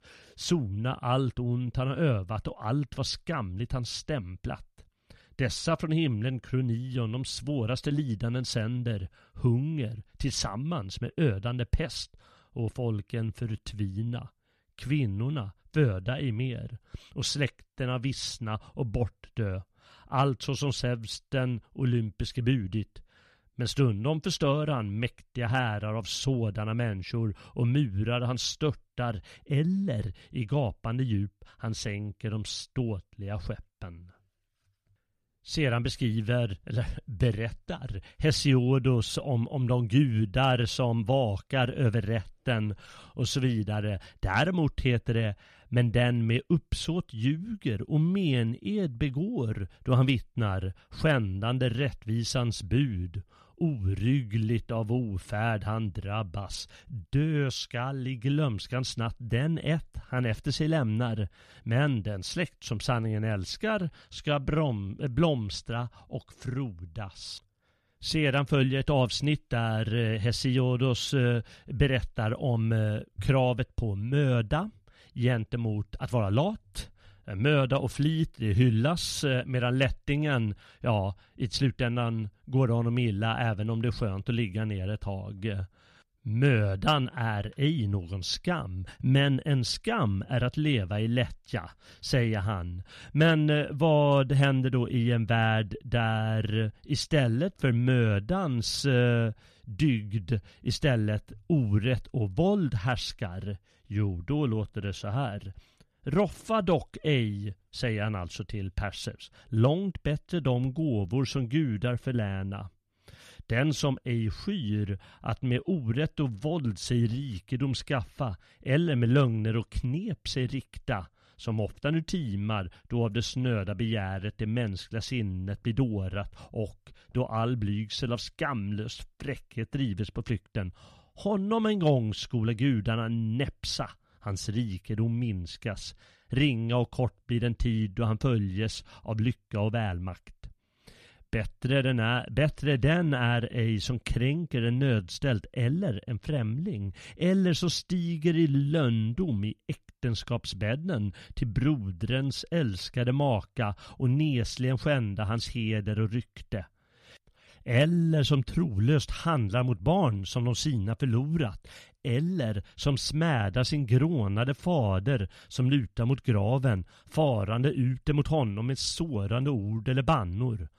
zona allt ont han har övat och allt vad skamligt han stämplat. Dessa från himlen Kronion de svåraste lidanden sänder, hunger tillsammans med ödande pest och folken förtvina, kvinnorna föda i mer och släkterna vissna och bortdö, allt så som Zeus den olympiske budit, men stundom förstör han mäktiga härar av sådana människor och murar han störtar eller i gapande djup han sänker de ståtliga skeppen. Sedan beskriver, eller berättar, Hesiodus om, om de gudar som vakar över rätten och så vidare. Däremot heter det, men den med uppsåt ljuger och mened begår då han vittnar skändande rättvisans bud Oryggligt av ofärd han drabbas. Dö skall den ett han efter sig lämnar. Men den släkt som sanningen älskar ska brom- blomstra och frodas. Sedan följer ett avsnitt där Hesiodos berättar om kravet på möda gentemot att vara lat. Möda och flit, det hyllas medan lättingen, ja i slutändan går han och illa även om det är skönt att ligga ner ett tag. Mödan är ej någon skam, men en skam är att leva i lättja, säger han. Men vad händer då i en värld där istället för mödans eh, dygd, istället orätt och våld härskar? Jo, då låter det så här. Roffa dock ej, säger han alltså till Perseus, långt bättre de gåvor som gudar förläna. Den som ej skyr att med orätt och våld sig rikedom skaffa eller med lögner och knep sig rikta, som ofta nu timar då av det snöda begäret det mänskliga sinnet blir dårat och då all blygsel av skamlös fräckhet drives på flykten. Honom en gång skola gudarna näpsa. Hans rikedom minskas, ringa och kort blir den tid då han följes av lycka och välmakt. Bättre den är, bättre den är ej som kränker en nödställd eller en främling, eller som stiger i löndom i äktenskapsbädden till broderns älskade maka och nesligen skända hans heder och rykte. Eller som trolöst handlar mot barn som de sina förlorat. Eller som smädar sin grånade fader som lutar mot graven farande ute mot honom med sårande ord eller bannor.